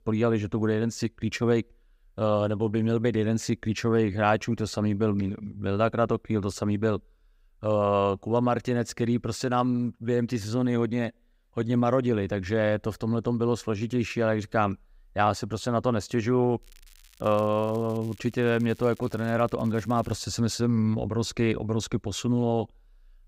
že to bude jeden z těch klíčových, uh, nebo by měl být jeden z těch klíčových hráčů, to samý byl, byl tak to samý byl uh, Kuba Martinec, který prostě nám během ty sezony hodně, hodně, marodili, takže to v tomhle tom bylo složitější, ale jak říkám, já si prostě na to nestěžu. Uh, určitě mě to jako trenéra, to angažmá, prostě se mi obrovsky obrovsky posunulo